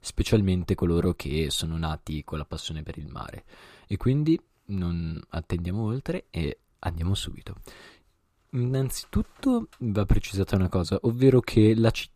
specialmente coloro che sono nati con la passione per il mare. E quindi non attendiamo oltre e andiamo subito. Innanzitutto va precisata una cosa, ovvero che la